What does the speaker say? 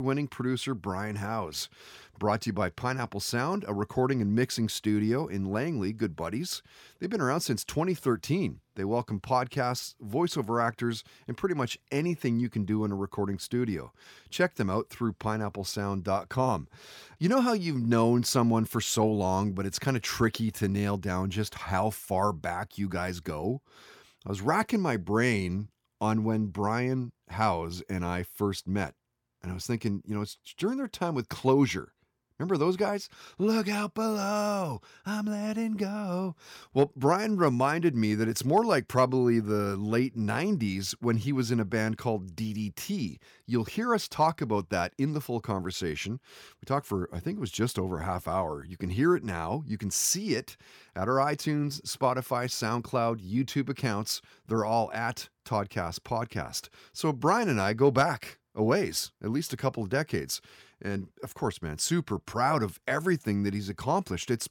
winning producer Brian Howes. Brought to you by Pineapple Sound, a recording and mixing studio in Langley, good buddies. They've been around since 2013. They welcome podcasts, voiceover actors, and pretty much anything you can do in a recording studio. Check them out through pineapplesound.com. You know how you've known someone for so long, but it's kind of tricky to nail down just how far back you guys go? I was racking my brain on when Brian Howes and I first met. And I was thinking, you know, it's during their time with closure. Remember those guys look out below I'm letting go. Well, Brian reminded me that it's more like probably the late nineties when he was in a band called DDT. You'll hear us talk about that in the full conversation. We talked for, I think it was just over a half hour. You can hear it now. You can see it at our iTunes, Spotify, SoundCloud, YouTube accounts. They're all at Toddcast Podcast. So Brian and I go back aways, at least a couple of decades and of course man super proud of everything that he's accomplished it's